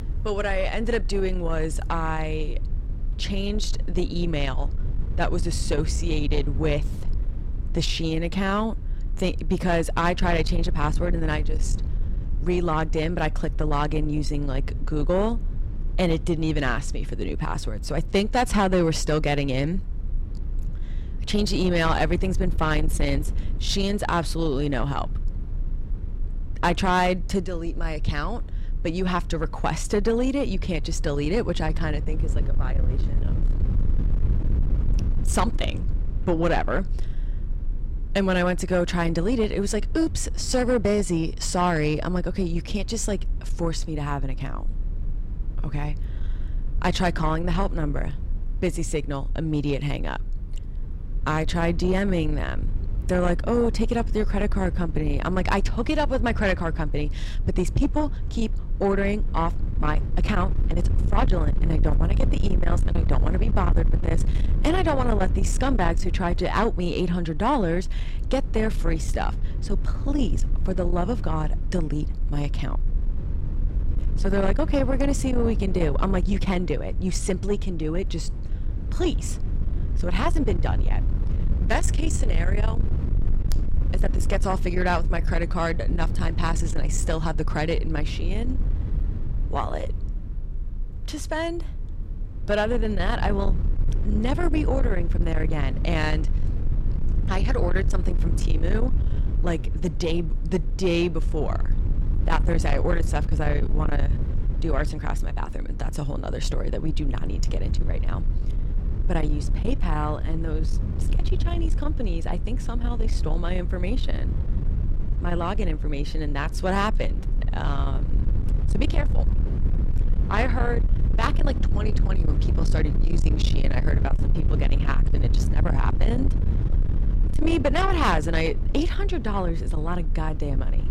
but what I ended up doing was I changed the email that was associated with the Shein account. They, because I tried, I changed the password and then I just re-logged in, but I clicked the login using like Google and it didn't even ask me for the new password. So I think that's how they were still getting in. I changed the email, everything's been fine since. Shein's absolutely no help. I tried to delete my account, but you have to request to delete it. You can't just delete it, which I kind of think is like a violation of Something, but whatever. And when I went to go try and delete it, it was like, oops, server busy. Sorry. I'm like, okay, you can't just like force me to have an account. Okay. I try calling the help number, busy signal, immediate hang up. I tried DMing them. They're like, oh, take it up with your credit card company. I'm like, I took it up with my credit card company, but these people keep ordering off my account and it's fraudulent and i don't want to get the emails and i don't want to be bothered with this and i don't want to let these scumbags who tried to out me $800 get their free stuff so please for the love of god delete my account so they're like okay we're going to see what we can do i'm like you can do it you simply can do it just please so it hasn't been done yet best case scenario is that this gets all figured out with my credit card enough time passes and i still have the credit in my shein wallet to spend. But other than that, I will never be ordering from there again. And I had ordered something from Timu like the day the day before that Thursday. I ordered stuff because I want to do arts and crafts in my bathroom. And that's a whole nother story that we do not need to get into right now. But I use PayPal and those sketchy Chinese companies. I think somehow they stole my information, my login information. And that's what happened. Um, so be careful. I heard back in like 2020 when people started using Shein, I heard about some people getting hacked, and it just never happened to me. But now it has, and I eight hundred dollars is a lot of goddamn money